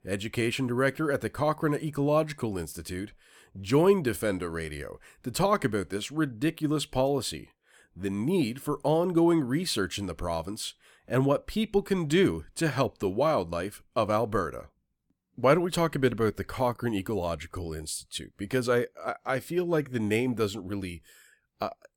Education Director at the Cochrane Ecological Institute, joined Defender Radio to talk about this ridiculous policy, the need for ongoing research in the province, and what people can do to help the wildlife of Alberta why don't we talk a bit about the cochrane ecological institute? because i, I, I feel like the name doesn't really uh,